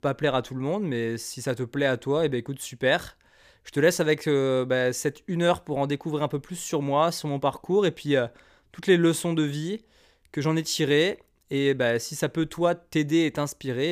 pas plaire à tout le monde, mais si ça te plaît à toi, et bien, écoute, super. Je te laisse avec euh, bah, cette une heure pour en découvrir un peu plus sur moi, sur mon parcours, et puis euh, toutes les leçons de vie que j'en ai tirées. Et, et bien, si ça peut, toi, t'aider et t'inspirer,